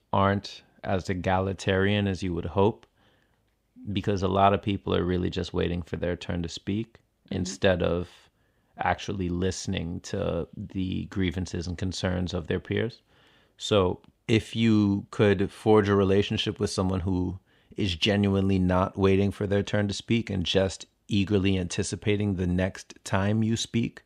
aren't as egalitarian as you would hope because a lot of people are really just waiting for their turn to speak instead of actually listening to the grievances and concerns of their peers so if you could forge a relationship with someone who is genuinely not waiting for their turn to speak and just eagerly anticipating the next time you speak